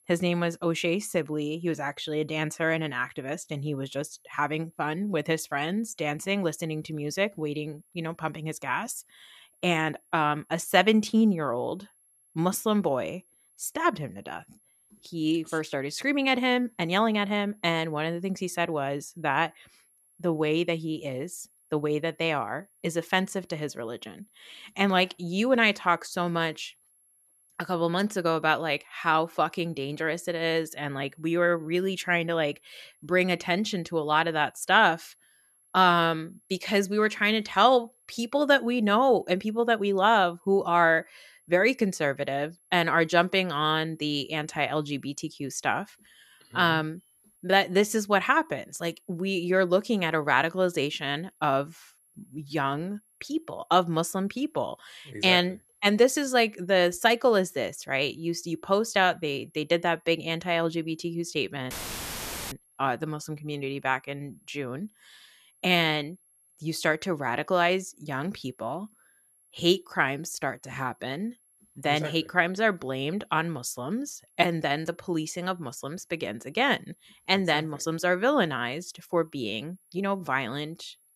His name was O'Shea Sibley. He was actually a dancer and an activist, and he was just having fun with his friends, dancing, listening to music, waiting, you know, pumping his gas. And um, a 17 year old Muslim boy stabbed him to death. He first started screaming at him and yelling at him. And one of the things he said was that the way that he is, the way that they are, is offensive to his religion. And like you and I talk so much a couple of months ago about like how fucking dangerous it is and like we were really trying to like bring attention to a lot of that stuff um because we were trying to tell people that we know and people that we love who are very conservative and are jumping on the anti-LGBTQ stuff mm-hmm. um that this is what happens like we you're looking at a radicalization of young people of muslim people exactly. and and this is like the cycle is this, right? You you post out they they did that big anti LGBTQ statement, uh, the Muslim community back in June, and you start to radicalize young people. Hate crimes start to happen. Then exactly. hate crimes are blamed on Muslims, and then the policing of Muslims begins again. And exactly. then Muslims are villainized for being, you know, violent,